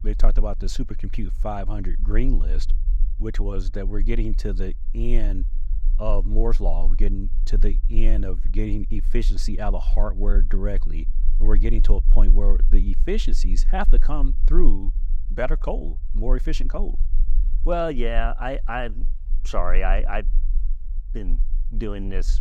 they talked about the supercompute 500 green list, which was that we're getting to the end of moore's law. we're getting to the end of getting efficiency out of hardware directly. and we're getting to a point where the efficiencies have to come through better coal, more efficient coal. well, yeah, I, i'm sorry, I, i've been doing this